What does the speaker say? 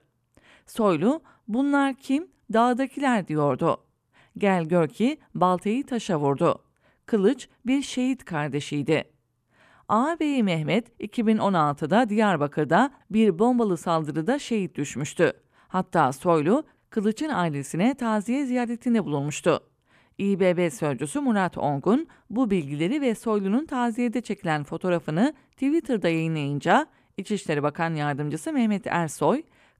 Soylu, bunlar kim? Dağdakiler diyordu. Gel gör ki baltayı taşa vurdu. Kılıç bir şehit kardeşiydi. Ağabeyi Mehmet 2016'da Diyarbakır'da bir bombalı saldırıda şehit düşmüştü. Hatta Soylu, Kılıç'ın ailesine taziye ziyaretinde bulunmuştu. İBB Sözcüsü Murat Ongun bu bilgileri ve Soylu'nun taziyede çekilen fotoğrafını Twitter'da yayınlayınca İçişleri Bakan Yardımcısı Mehmet Ersoy,